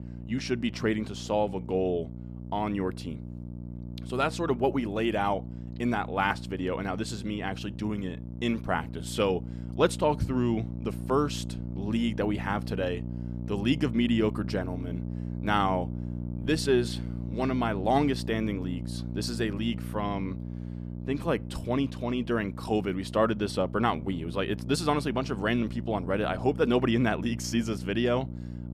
You should be trading to solve a goal on your team. So that's sort of what we laid out. In that last video, and now this is me actually doing it in practice. So let's talk through the first league that we have today the League of Mediocre Gentlemen. Now, this is one of my longest standing leagues. This is a league from I think like 2020 during COVID. We started this up, or not we, it was like it's, this is honestly a bunch of random people on Reddit. I hope that nobody in that league sees this video.